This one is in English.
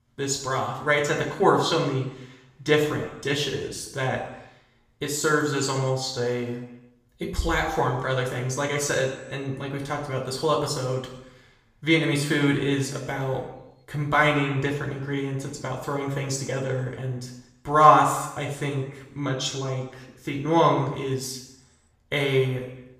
this broth, right? It's at the core of so many different dishes that it serves as almost a, a platform for other things like i said and like we've talked about this whole episode vietnamese food is about combining different ingredients it's about throwing things together and broth i think much like thit nuong is a